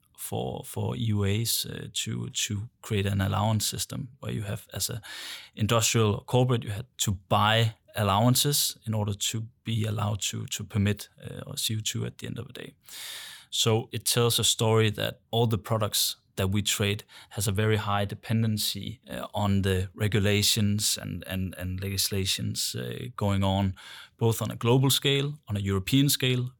for, for EUAs uh, to, to create an allowance system where you have as an industrial or corporate, you had to buy allowances in order to be allowed to, to permit uh, CO2 at the end of the day so it tells a story that all the products that we trade has a very high dependency uh, on the regulations and and, and legislations uh, going on, both on a global scale, on a european scale,